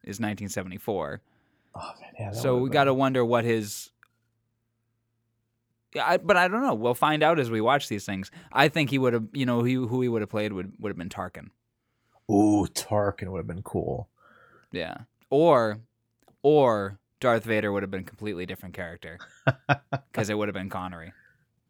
Oh, man, yeah, so we got to wonder what his. Yeah, I, but I don't know. We'll find out as we watch these things. I think he would have. You know, he, who he would have played would would have been Tarkin. Ooh, Tarkin would have been cool. Yeah. Or, or Darth Vader would have been a completely different character because it would have been Connery.